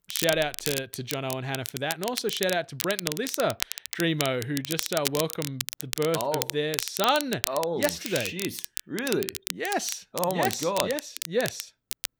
Shout out to to O and Hannah for that, and also shout out to Brent and Alyssa Dreamo who just uh, welcomed the birth oh. of their son oh, yesterday. Jeez really yes oh yes, my god yes yes